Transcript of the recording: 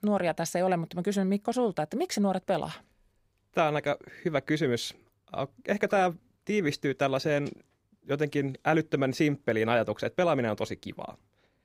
Nuoria tässä ei ole, mutta mä kysyn Mikko sulta, että miksi nuoret pelaa? Tämä on aika hyvä kysymys. Ehkä tämä tiivistyy tällaiseen... Jotenkin älyttömän simppelin ajatuksen, että pelaaminen on tosi kivaa.